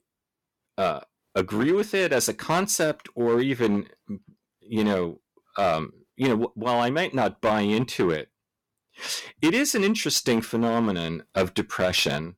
agree with it as a concept or even, you know, um, you, know, w- while I might not buy into it. It is an interesting phenomenon of depression